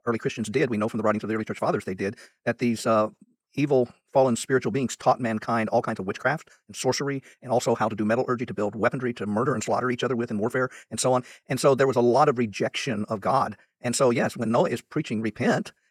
early Christians did, we know from the writings of the early church fathers they did, that these uh, evil, fallen spiritual beings taught mankind all kinds of witchcraft. And sorcery, and also how to do metalurgy to build weaponry to murder and slaughter each other with in warfare, and so on. And so there was a lot of rejection of God. And so yes, when Noah is preaching repent